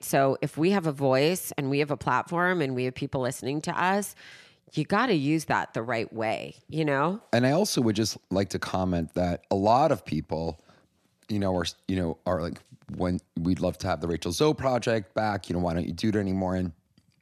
So if we have a voice and we have a platform and we have people listening to us, you got to use that the right way, you know? And I also would just like to comment that a lot of people you know are you know are like when we'd love to have the Rachel Zoe project back. You know why don't you do it anymore And